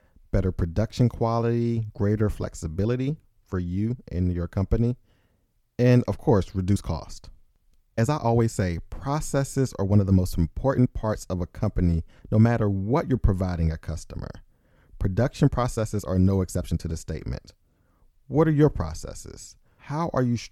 better production quality, greater flexibility. For you and your company, and of course, reduce cost. As I always say, processes are one of the most important parts of a company no matter what you're providing a customer. Production processes are no exception to the statement. What are your processes? How are you